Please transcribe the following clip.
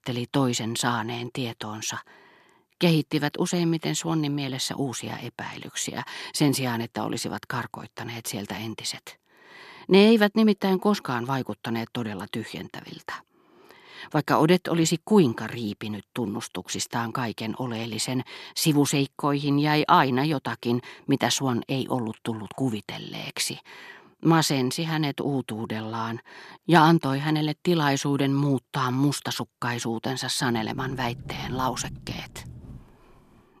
toisen saaneen tietoonsa kehittivät useimmiten suonnin mielessä uusia epäilyksiä, sen sijaan että olisivat karkoittaneet sieltä entiset. Ne eivät nimittäin koskaan vaikuttaneet todella tyhjentäviltä. Vaikka Odet olisi kuinka riipinyt tunnustuksistaan kaiken oleellisen, sivuseikkoihin jäi aina jotakin, mitä suon ei ollut tullut kuvitelleeksi. Masensi hänet uutuudellaan ja antoi hänelle tilaisuuden muuttaa mustasukkaisuutensa saneleman väitteen lausekkeet.